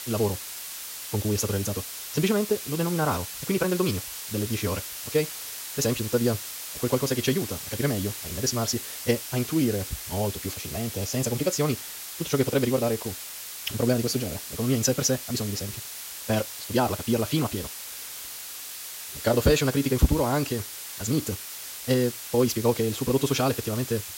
Il lavoro con cui è stato realizzato, semplicemente lo denomina raro e quindi prende il dominio delle dieci ore, ok? L'esempio, tuttavia, è quel qualcosa che ci aiuta a capire meglio, a immedesimarsi e a intuire molto più facilmente e senza complicazioni tutto ciò che potrebbe riguardare ecco, un problema di questo genere. L'economia in sé per sé ha bisogno di esempi. per Studiarla, capirla fino a pieno. Riccardo fece una critica in futuro anche a Smith e poi spiegò che il suo prodotto sociale effettivamente